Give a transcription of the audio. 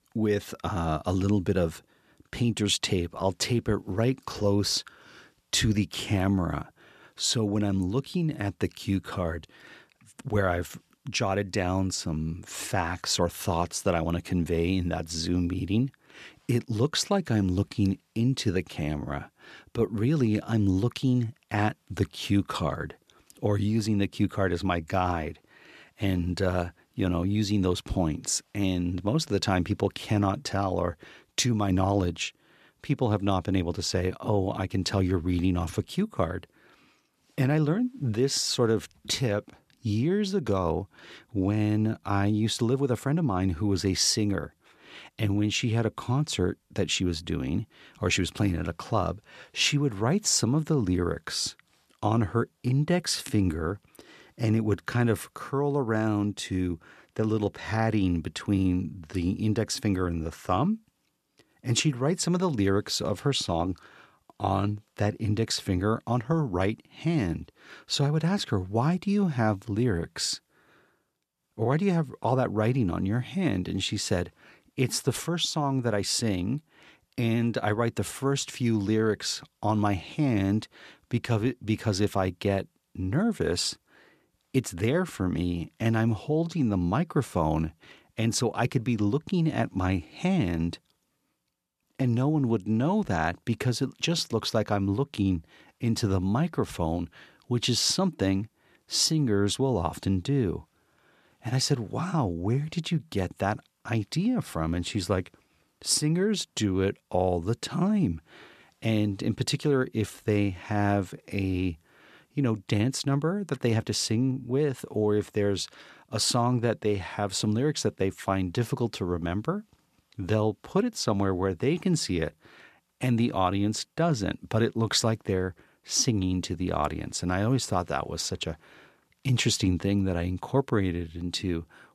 with uh, a little bit of painter's tape, I'll tape it right close to the camera. So when I'm looking at the cue card, where I've Jotted down some facts or thoughts that I want to convey in that Zoom meeting. It looks like I'm looking into the camera, but really I'm looking at the cue card or using the cue card as my guide and, uh, you know, using those points. And most of the time people cannot tell, or to my knowledge, people have not been able to say, Oh, I can tell you're reading off a cue card. And I learned this sort of tip. Years ago, when I used to live with a friend of mine who was a singer, and when she had a concert that she was doing or she was playing at a club, she would write some of the lyrics on her index finger and it would kind of curl around to the little padding between the index finger and the thumb, and she'd write some of the lyrics of her song. On that index finger on her right hand. So I would ask her, why do you have lyrics? Or why do you have all that writing on your hand? And she said, it's the first song that I sing. And I write the first few lyrics on my hand because if I get nervous, it's there for me. And I'm holding the microphone. And so I could be looking at my hand and no one would know that because it just looks like i'm looking into the microphone which is something singers will often do and i said wow where did you get that idea from and she's like singers do it all the time and in particular if they have a you know dance number that they have to sing with or if there's a song that they have some lyrics that they find difficult to remember they'll put it somewhere where they can see it and the audience doesn't but it looks like they're singing to the audience and i always thought that was such a interesting thing that i incorporated into